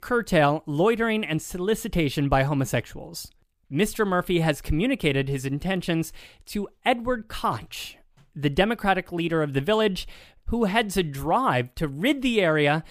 curtail loitering and solicitation by homosexuals. Mr. Murphy has communicated his intentions to Edward Koch, the Democratic leader of the village, who heads a drive to rid the area